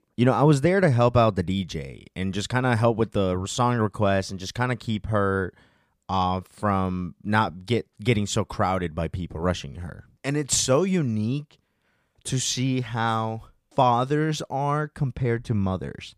You know, I was there to help out the DJ and just kind of help with the song requests and just kind of keep her, uh, from not get getting so crowded by people rushing her. And it's so unique to see how. Fathers are compared to mothers